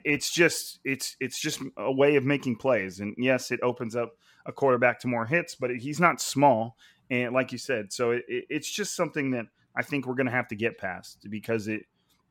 it, it's just it's it's just a way of making plays and yes it opens up a quarterback to more hits but he's not small and like you said, so it, it, it's just something that I think we're going to have to get past because it